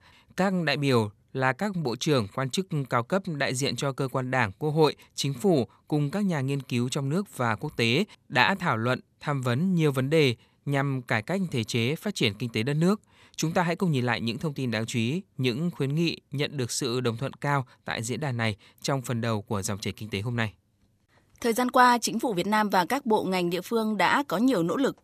các đại biểu là các bộ trưởng, quan chức cao cấp đại diện cho cơ quan Đảng, Quốc hội, Chính phủ cùng các nhà nghiên cứu trong nước và quốc tế đã thảo luận, tham vấn nhiều vấn đề Nhằm cải cách thể chế phát triển kinh tế đất nước, chúng ta hãy cùng nhìn lại những thông tin đáng chú ý, những khuyến nghị nhận được sự đồng thuận cao tại diễn đàn này trong phần đầu của dòng chảy kinh tế hôm nay. Thời gian qua, chính phủ Việt Nam và các bộ ngành địa phương đã có nhiều nỗ lực